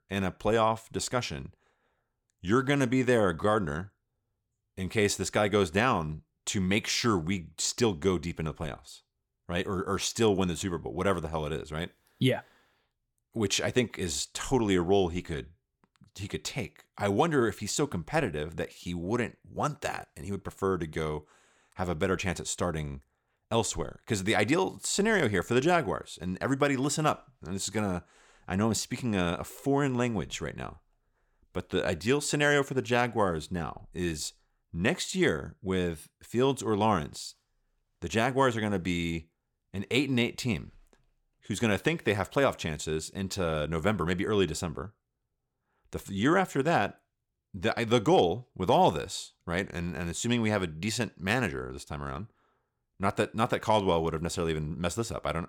in a playoff discussion, you're going to be there, Gardner. In case this guy goes down, to make sure we still go deep into the playoffs, right, or or still win the Super Bowl, whatever the hell it is, right? Yeah. Which I think is totally a role he could he could take. I wonder if he's so competitive that he wouldn't want that, and he would prefer to go have a better chance at starting elsewhere. Because the ideal scenario here for the Jaguars and everybody, listen up. And this is gonna. I know I'm speaking a, a foreign language right now, but the ideal scenario for the Jaguars now is next year with fields or lawrence the jaguars are going to be an 8 and 8 team who's going to think they have playoff chances into november maybe early december the year after that the the goal with all this right and, and assuming we have a decent manager this time around not that not that Caldwell would have necessarily even messed this up i don't